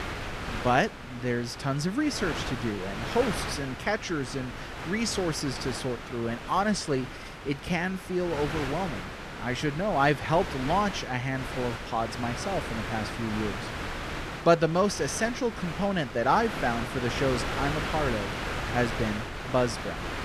But there's tons of research to do, and hosts, and catchers, and resources to sort through, and honestly, it can feel overwhelming. I should know, I've helped launch a handful of pods myself in the past few years. But the most essential component that I've found for the shows I'm a part of has been Buzzsprout.